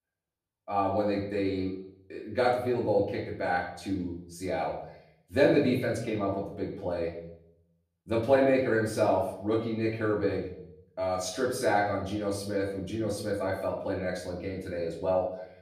Uh, when they they got the field goal, and kicked it back to Seattle. Then the defense came up with the big play. The playmaker himself, rookie Nick Herbig, uh, strip sack on Geno Smith, who Geno Smith I felt played an excellent game today as well.